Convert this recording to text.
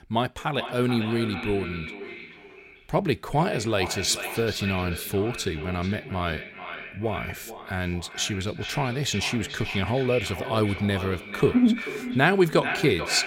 my palate only really broadened probably quite as late as 39 40 when i met my wife and she was like well try this and she was cooking a whole load of stuff that i would never have cooked mm-hmm. now we've got kids